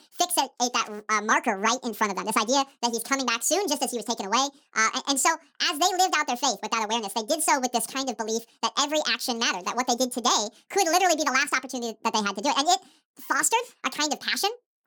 fixate that uh, marker right in front of them. This idea that he's coming back soon, just as he was taken away. Uh, and, and so, as they lived out their faith with that awareness, they did so with this kind of belief that every action mattered, that what they did today could literally be the last opportunity that they had to do it. And it fostered a kind of passion